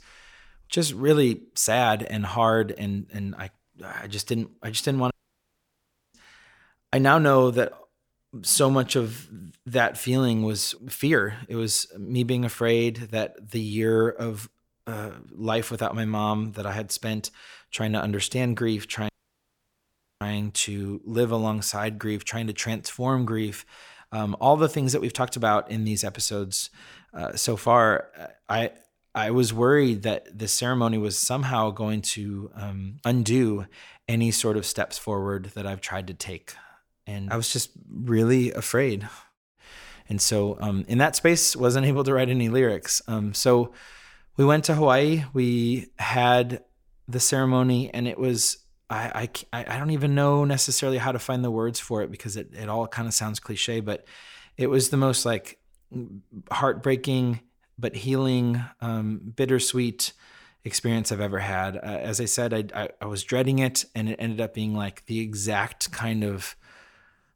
just really sad and hard, and and I—I just didn't—I just didn't, didn't want I now know that. So much of that feeling was fear. It was me being afraid that the year of uh, life without my mom, that I had spent, trying to understand grief, trying trying to live alongside grief, trying to transform grief—all um, the things that we've talked about in these episodes uh, so far—I I was worried that the ceremony was somehow going to um, undo any sort of steps forward that I've tried to take. And I was just really afraid, and so um, in that space, wasn't able to write any lyrics. Um, so we went to Hawaii. We had the ceremony, and it was I I I don't even know necessarily how to find the words for it because it, it all kind of sounds cliche, but it was the most like heartbreaking but healing, um, bittersweet experience I've ever had. Uh, as I said, I, I I was dreading it, and it ended up being like the exact kind of